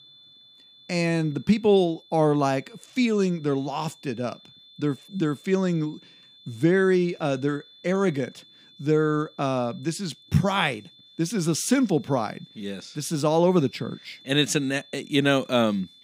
and the people are like feeling they're lofted up they're they're feeling very uh, they're arrogant they're, uh this is pride. This is a sinful pride. Yes, this is all over the church. And it's a, you know, um